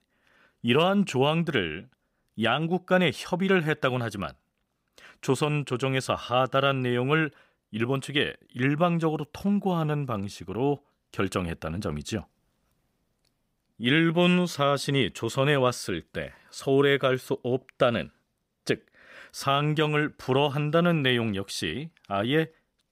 이러한 조항들을 양국 간의 협의를 했다고는 하지만 조선 조정에서 하달한 내용을 일본 측에 일방적으로 통고하는 방식으로 결정했다는 점이지요. 일본 사신이 조선에 왔을 때 서울에 갈수 없다는 즉 상경을 불어한다는 내용 역시 아예.